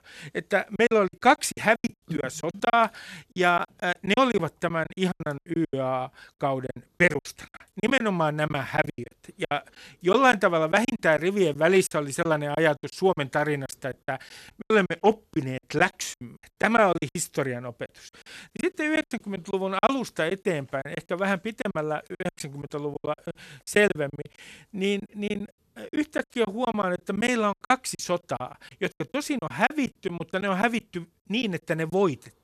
että meillä oli kaksi hävittyä sotaa ja ne olivat tämän ihanan ya kauden perustana. Nimenomaan nämä häviöt. Ja jollain tavalla vähintään rivien välissä oli sellainen ajatus Suomen tarinasta, että me olemme oppineet, läksymme. Tämä oli historian opetus. Ja sitten 90-luvun alusta eteenpäin, ehkä vähän pitemmällä 90-luvulla selvemmin. Niin, niin yhtäkkiä huomaan, että meillä on kaksi sotaa, jotka tosin on hävitty, mutta ne on hävitty niin, että ne